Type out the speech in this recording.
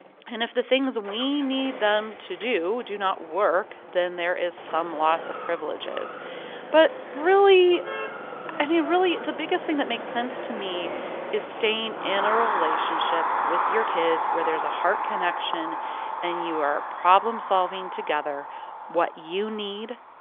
And if the things we need them to do do not work, then there is some loss of privileges. But really, I mean, really, the biggest thing that makes sense to me is staying in a relationship with your kids, where there's a heart connection, and you are problem solving together what you need